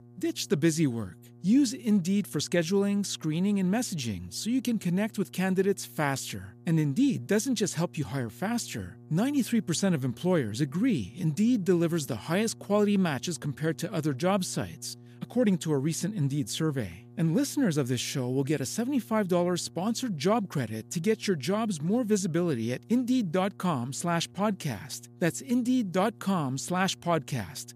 Ditch the busy work. Use Indeed for scheduling, screening, and messaging so you can connect with candidates faster. And Indeed doesn't just help you hire faster. 93% of employers agree Indeed delivers the highest quality matches compared to other job sites, according to a recent Indeed survey. And listeners of this show will get a $75 sponsored job credit to get your jobs more visibility at Indeed.com slash podcast. That's Indeed.com slash podcast.